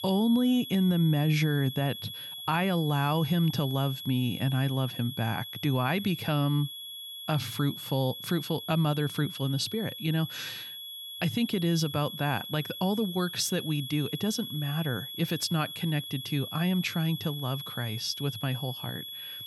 only in the measure that I allow him to love me and I love him back do I become a fruitful, fruitful, a mother fruitful in the spirit, you know? I think it is about that. Like all the works that we do, it doesn't matter if it's not connected to I am trying to love Christ with my whole heart